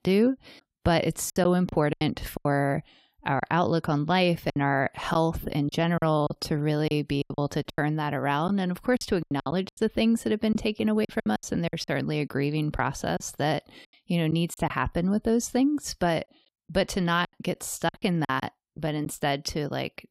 do, but it's so important for our outlook on life and our health in general to really be able to turn that around and of course to acknowledge the things that have been taken away from us and there's certainly a grieving process that you know needs to happen with those things but but to not get stuck in that but instead to like